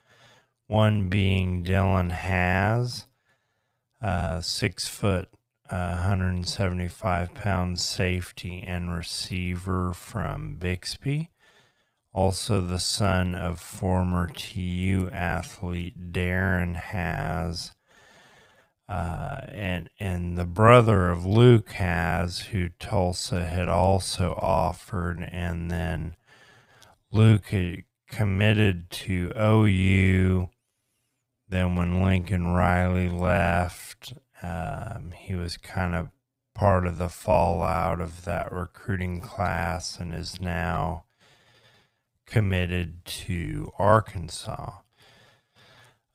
One being Dylan Has, uh, six foot, uh, 175 pounds, safety and receiver from Bixby, also the son of former TU athlete Darren Has, uh, and and the brother of Luke Has, who Tulsa had also offered, and then Luke committed to OU. Then when Lincoln Riley left, um, he was kind of part of the fallout of that recruiting class, and is now. Committed to Arkansas,